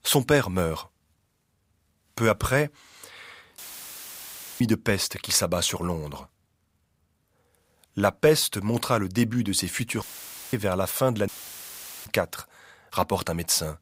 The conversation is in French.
son père meurt. Peu après. épidémie de peste qui s'abat sur Londres. La peste montra le début de ses futures cruautés vers la fin de l'année 1664, rapporte un médecin.